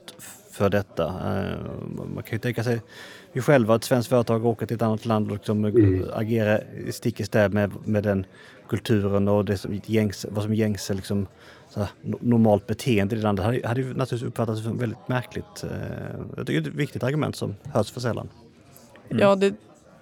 för detta. Man kan ju tänka sig, vi själva, att ett svenskt företag åker till ett annat land och liksom agerar stick i städ med, med den kulturen och det som gängs, vad som liksom, är normalt beteende i det landet. Det hade ju naturligtvis uppfattats som väldigt märkligt. det är ett viktigt argument som hörs för sällan. Mm. Ja, det